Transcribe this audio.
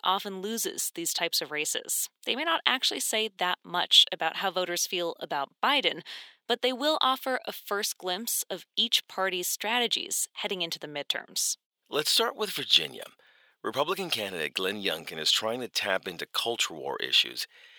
often loses these types of races. They may not actually say that much about how voters feel about Biden, but they will offer a first glimpse of each party's strategies heading into the midterms. Let's start with Virginia. Republican candidate Glenn Youngkin is trying to tap into culture war issues.